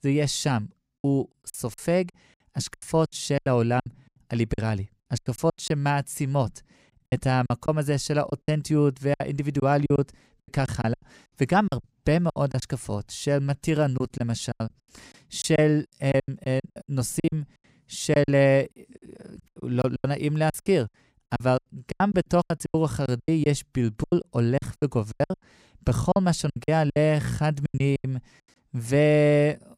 זה יהיה שם. הוא סופג השקפות של העולם הליברלי, השקפות שמעצימות את המקום הזה של האותנטיות והאינדיבידואליות וכך הלאה, וגם הרבה מאוד השקפות של מתירנות, למשל, של הם, הם, הם, נושאים... של... לא, לא נעים להזכיר, אבל גם בתוך הציבור החרדי יש בלבול הולך וגובר בכל מה שנוגע לחד-מינים